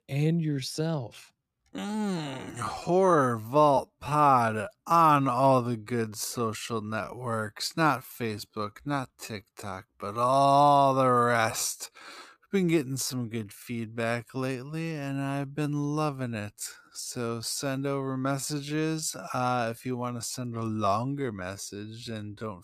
and yourself. Mm. Horror Vault Pod on all the good social networks, not Facebook, not TikTok, but all the rest. we have been getting some good feedback lately and I've been loving it. So send over messages. Uh, if you want to send a longer message and don't